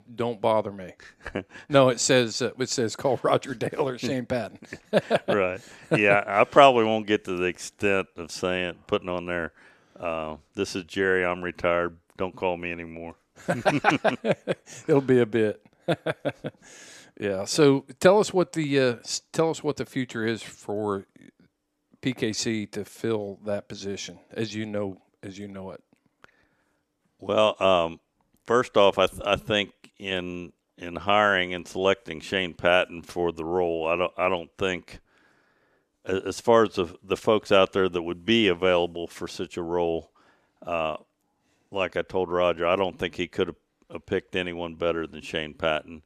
don't bother me." no, it says uh, it says, "Call Roger Dale or Shane Patton." right? Yeah, I probably won't get to the extent of saying it, putting on there, uh, "This is Jerry. I'm retired. Don't call me anymore." It'll be a bit. yeah. So tell us what the, uh, tell us what the future is for PKC to fill that position as you know, as you know it. Well, um, first off, I, th- I think in, in hiring and selecting Shane Patton for the role, I don't, I don't think as far as the, the folks out there that would be available for such a role, uh, like I told Roger, I don't think he could have, Picked anyone better than Shane Patton.